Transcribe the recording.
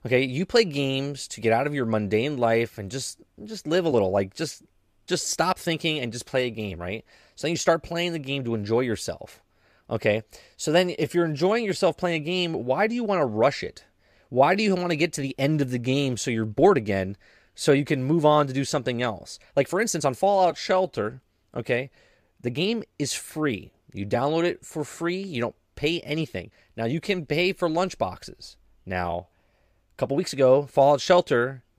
Okay, you play games to get out of your mundane life and just just live a little, like just just stop thinking and just play a game, right? So then you start playing the game to enjoy yourself. Okay? So then if you're enjoying yourself playing a game, why do you want to rush it? Why do you want to get to the end of the game so you're bored again so you can move on to do something else? Like for instance, on Fallout Shelter, okay? The game is free. You download it for free. You don't pay anything. Now you can pay for lunch boxes. Now, a couple weeks ago, Fallout Shelter